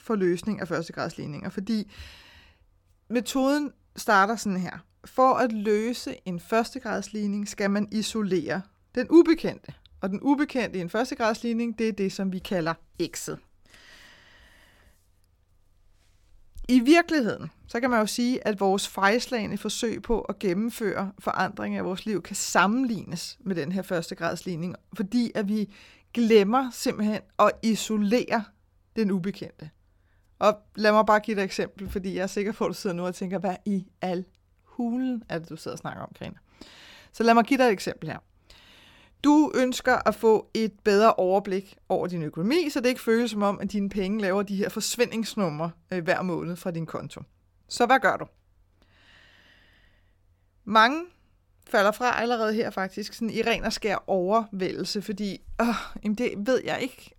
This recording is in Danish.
for løsning af førstegradsligninger, fordi metoden starter sådan her. For at løse en førstegradsligning, skal man isolere den ubekendte. Og den ubekendte i en førstegradsligning, det er det, som vi kalder X'et. I virkeligheden, så kan man jo sige, at vores i forsøg på at gennemføre forandringer af vores liv, kan sammenlignes med den her førstegradsligning, fordi at vi glemmer simpelthen at isolere den ubekendte. Og lad mig bare give dig et eksempel, fordi jeg er sikker på, at du sidder nu og tænker, hvad i al hulen er det, du sidder og snakker om, Karina. Så lad mig give dig et eksempel her. Du ønsker at få et bedre overblik over din økonomi, så det ikke føles som om, at dine penge laver de her forsvindingsnumre hver måned fra din konto. Så hvad gør du? Mange Følger fra allerede her faktisk sådan i ren og skær fordi øh, det ved jeg ikke.